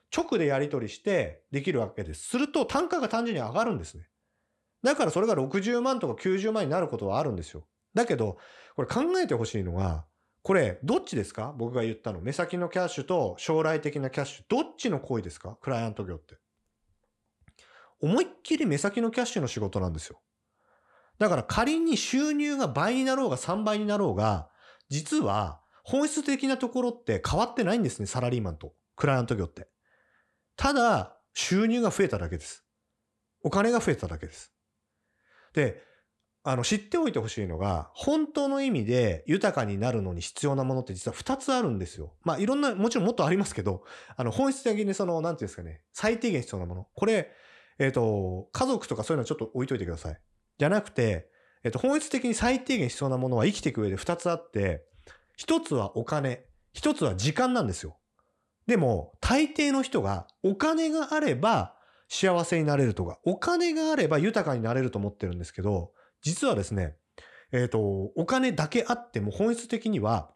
直でやり取りしてできるわけです。すると単価が単純に上がるんですね。だからそれが60万とか90万になることはあるんですよ。だけど、これ考えてほしいのが、これどっちですか僕が言ったの。目先のキャッシュと将来的なキャッシュ。どっちの行為ですかクライアント業って。思いっきり目先のキャッシュの仕事なんですよ。だから仮に収入が倍になろうが3倍になろうが、実は本質的なところって変わってないんですね。サラリーマンと。クライアント業って。ただ、収入が増えただけです。お金が増えただけです。で、あの、知っておいてほしいのが、本当の意味で豊かになるのに必要なものって実は二つあるんですよ。まあ、いろんな、もちろんもっとありますけど、あの、本質的にその、なんていうんですかね、最低限必要なもの。これ、えっ、ー、と、家族とかそういうのちょっと置いといてください。じゃなくて、えっ、ー、と、本質的に最低限必要なものは生きていく上で二つあって、一つはお金、一つは時間なんですよ。でも、大抵の人が、お金があれば幸せになれるとか、お金があれば豊かになれると思ってるんですけど、実はですね、えっと、お金だけあっても本質的には